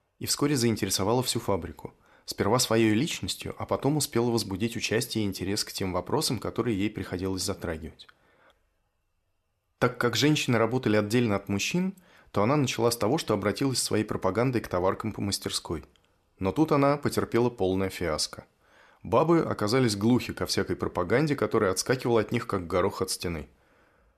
и вскоре заинтересовала всю фабрику – Сперва своей личностью, а потом успела возбудить участие и интерес к тем вопросам, которые ей приходилось затрагивать. Так как женщины работали отдельно от мужчин, то она начала с того, что обратилась с своей пропагандой к товаркам по мастерской, но тут она потерпела полная фиаско: Бабы оказались глухи ко всякой пропаганде, которая отскакивала от них, как горох от стены.